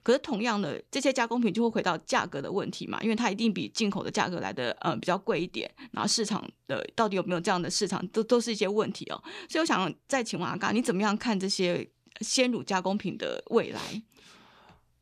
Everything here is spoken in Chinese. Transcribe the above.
可是同样的，这些加工品就会回到价格的问题嘛，因为它一定比进口的价格来的呃比较贵一点。然后市场的到底有没有这样的市场，都都是一些问题哦。所以我想再请问阿嘎，你怎么样看这些鲜乳加工品的未来